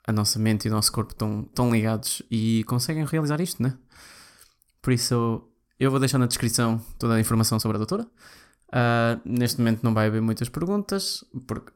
A nossa mente e o nosso corpo estão tão ligados... E conseguem realizar isto, não é? Por isso... Eu, eu vou deixar na descrição toda a informação sobre a doutora... Uh, neste momento não vai haver muitas perguntas... Porque